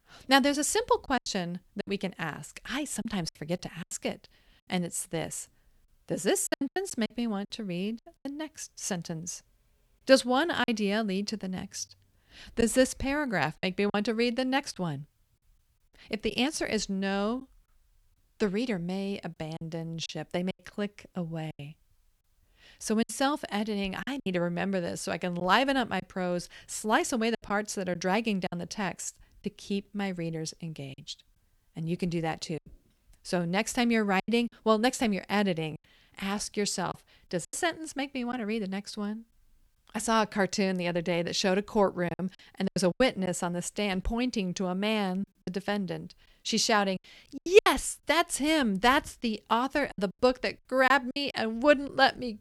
Now, there's a simple question that we can ask. I sometimes forget to ask it, and it's this. Does this sentence make me want to read the next sentence? Does one idea lead to the next? Does this paragraph make me want to read the next one? If the answer is no, the reader may abandon ship. They may click away. So, in self editing, I need to remember this so I can liven up my prose, slice away the parts that are dragging down the text to keep my readers engaged. And you can do that too. So, next time you're writing, well, next time you're editing, ask yourself Does this sentence make me want to read the next one? I saw a cartoon the other day that showed a courtroom and there was a witness on the stand pointing to a man, the defendant. She's shouting, Yes, that's him. That's the author of the book that grabbed me and wouldn't let me